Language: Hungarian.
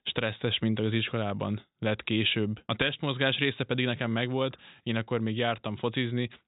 stresszes, mint az iskolában lett később. A testmozgás része pedig nekem megvolt, én akkor még jártam focizni,